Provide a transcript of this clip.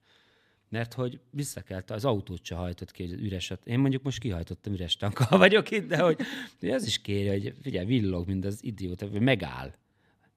mert hogy vissza kell, az autót se hajtott ki, az üreset, az én mondjuk most kihajtottam, üres tankkal vagyok itt, de hogy de az is kérje, hogy ugye villog, mint az idiót, vagy megáll,